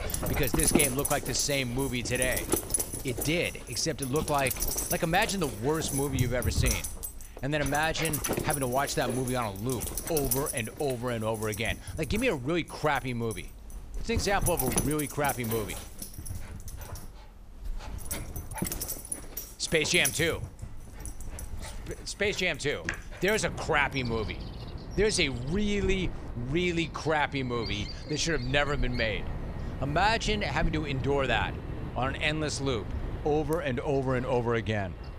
because this game looked like the same movie today. It did, except it looked like, like, imagine the worst movie you've ever seen. And then imagine having to watch that movie on a loop over and over and over again. Like, give me a really crappy movie. What's an example of a really crappy movie? Space Jam 2. Sp- Space Jam 2. There's a crappy movie. There's a really, really crappy movie that should have never been made. Imagine having to endure that on an endless loop over and over and over again.